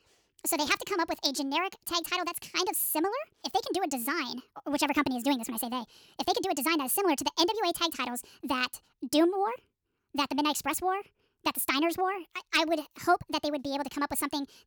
So they have to come up with a generic tag title that's kind of similar. If they can do a design, whichever company is doing this, when I say they, if they could do a design that is similar to the NWA tag titles that Doom wore, that the Midnight Express wore, that the Steiners wore, I, I would hope that they would be able to come up with something